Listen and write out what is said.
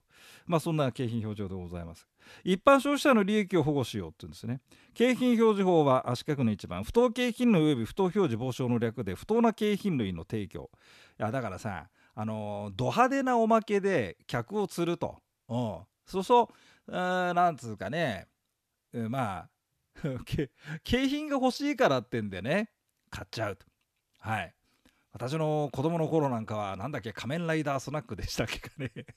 まあそんな景品表示法でございます一般消費者の利益を保護しようって言うんですね景品表示法は足角の一番不当景品の及び不当表示防止の略で不当な景品類の提供いやだからさあのー、ド派手なおまけで客を釣ると、うん、そうそう,うーん,なんつうかね、うん、まあ 景品が欲しいからってんでね買っちゃうとはい私の子供の頃なんかは何だっけ仮面ライダースナックでしたっけかね